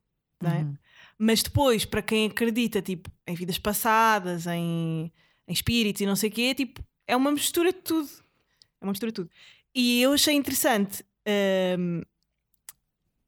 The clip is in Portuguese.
é? uhum. mas depois para quem acredita tipo em vidas passadas em, em espíritos e não sei quê tipo é uma mistura de tudo é uma mistura de tudo e eu achei interessante um,